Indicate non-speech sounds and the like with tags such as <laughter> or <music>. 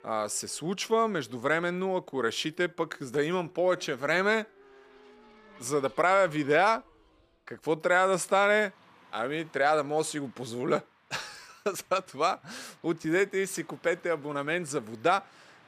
а, се случва. Между времено, ако решите пък, да имам повече време, за да правя видео, какво трябва да стане. Ами, трябва да може да си го позволя. <съща> Затова отидете и си купете абонамент за вода.